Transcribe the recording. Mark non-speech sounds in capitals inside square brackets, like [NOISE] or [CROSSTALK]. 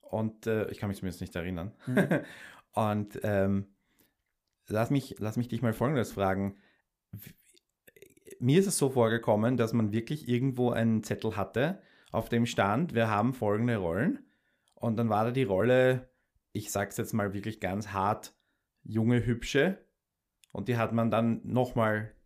Und äh, ich kann mich zumindest nicht erinnern. Mhm. [LAUGHS] und... Ähm, Lass mich, lass mich dich mal folgendes fragen. Wie, mir ist es so vorgekommen, dass man wirklich irgendwo einen Zettel hatte, auf dem stand, wir haben folgende Rollen, und dann war da die Rolle, ich sage es jetzt mal wirklich ganz hart, junge hübsche, und die hat man dann nochmal